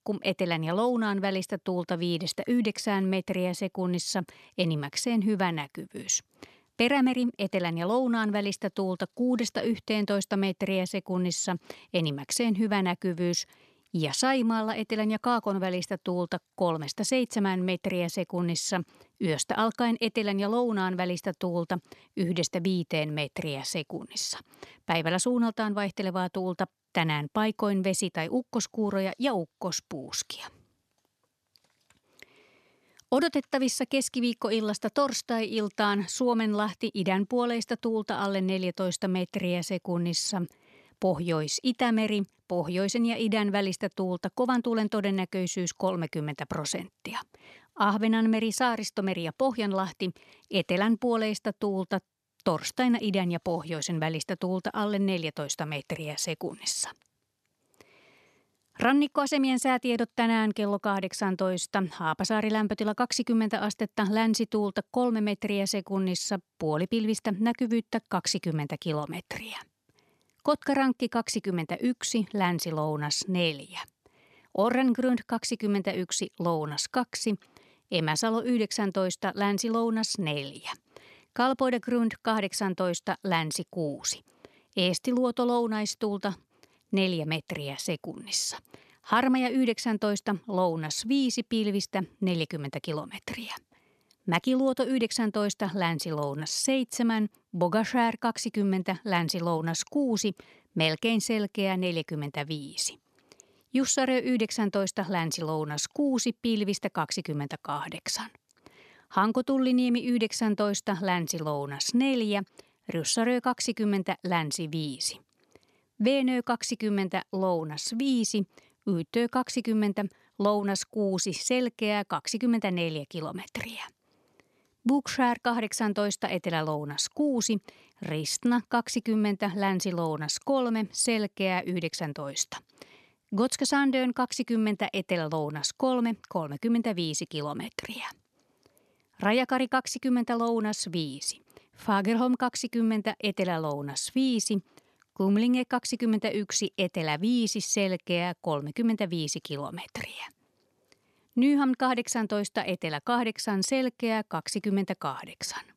etelän ja lounaan välistä tuulta 5–9 metriä sekunnissa, enimmäkseen hyvä näkyvyys. Perämeri etelän ja lounaan välistä tuulta 6–11 metriä sekunnissa, enimmäkseen hyvä näkyvyys. Ja Saimaalla etelän ja kaakon välistä tuulta 3–7 metriä sekunnissa, yöstä alkaen etelän ja lounaan välistä tuulta 1–5 metriä sekunnissa. Päivällä suunnaltaan vaihtelevaa tuulta Tänään paikoin vesi- tai ukkoskuuroja ja ukkospuuskia. Odotettavissa keskiviikkoillasta torstai-iltaan Suomenlahti idän puoleista tuulta alle 14 metriä sekunnissa. Pohjois-Itämeri, pohjoisen ja idän välistä tuulta, kovan tuulen todennäköisyys 30 prosenttia. Ahvenanmeri, Saaristomeri ja Pohjanlahti, etelän puoleista tuulta, Torstaina idän ja pohjoisen välistä tuulta alle 14 metriä sekunnissa. Rannikkoasemien säätiedot tänään kello 18. Haapasaari lämpötila 20 astetta, länsituulta 3 metriä sekunnissa, puolipilvistä näkyvyyttä 20 kilometriä. Kotkarankki 21, länsilounas 4. Orrengrund 21, lounas 2. Emäsalo 19, länsilounas 4. Kalpoidegrund 18, länsi 6. Eestiluoto lounaistulta 4 metriä sekunnissa. Harmaja 19, lounas 5, pilvistä 40 kilometriä. Mäkiluoto 19, länsi lounas 7. Bogashär 20, länsi lounas 6, melkein selkeä 45. Jussare 19, länsi lounas 6, pilvistä 28. Hankotulliniemi nimi 19, länsi lounas 4, Ryssarö 20, länsi 5. Veenö 20, lounas 5, YTÖ 20, lounas 6, selkeää 24 kilometriä. Bukshaar 18, etelä lounas 6, Ristna 20, länsi lounas 3, selkeää 19. Gotskasandöön 20, etelä lounas 3, 35 kilometriä. Rajakari 20, lounas 5, Fagerholm 20, etelälounas 5, Kumlinge 21, etelä 5, selkeää 35 kilometriä. Nyham 18, etelä 8, selkeää 28.